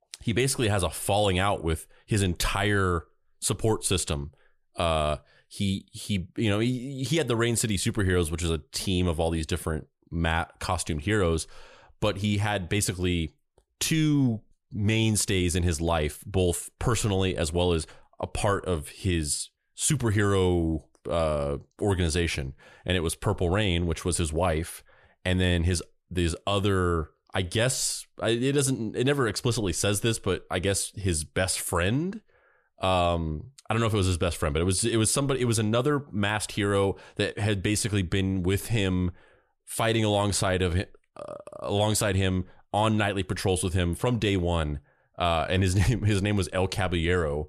he basically has a falling out with his entire support system uh he he you know he, he had the rain city superheroes which is a team of all these different matt costumed heroes but he had basically two mainstays in his life both personally as well as a part of his superhero uh, organization and it was purple rain which was his wife and then his these other i guess it doesn't it never explicitly says this but i guess his best friend um i don't know if it was his best friend but it was it was somebody it was another masked hero that had basically been with him Fighting alongside of uh, alongside him on nightly patrols with him from day one, uh, and his name his name was El Caballero,